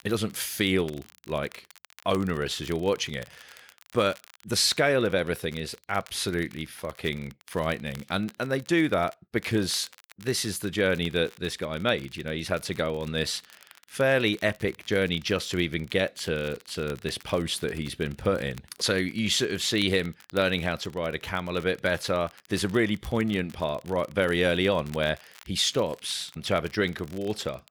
it doesn't feel like onerous as you're watching it but the scale of everything is absolutely fucking frightening and and they do that because this is the journey that this guy made you know he's had to go on this Fairly epic journey just to even get to, to this post that he's been put in. So you sort of see him learning how to ride a camel a bit better. There's a really poignant part right very early on where he stops to have a drink of water,